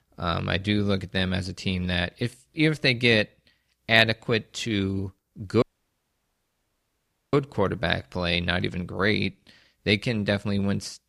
um, I do look at them as a team that, if, if they get adequate to good quarterback play, not even great, they can definitely win